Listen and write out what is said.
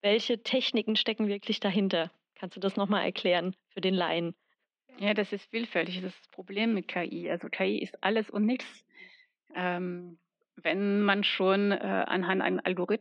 welche Techniken stecken wirklich dahinter? Kannst du das nochmal erklären für den Laien? Ja, das ist vielfältig, das ist das Problem mit KI. Also KI ist alles und nichts. Ähm, wenn man schon äh, anhand eines